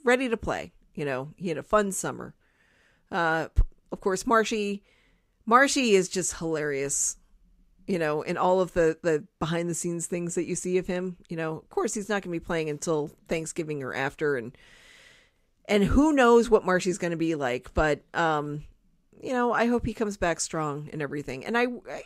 ready to play you know he had a fun summer uh of course marshy marshy is just hilarious you know in all of the, the behind the scenes things that you see of him you know of course he's not going to be playing until thanksgiving or after and and who knows what marshy's going to be like but um you know i hope he comes back strong and everything and